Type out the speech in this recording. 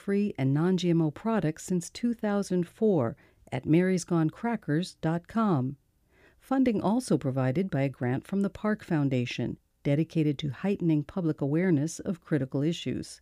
and non-GMO products since 2004 at marysgonecrackers.com. Funding also provided by a grant from the Park Foundation. Dedicated to heightening public awareness of critical issues,